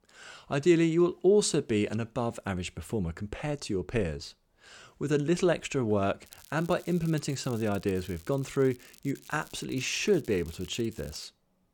Ideally, you will also be an above average performer compared to your peers. With a little extra work and by implementing some of the ideas we've gone through, you absolutely should be able to achieve this.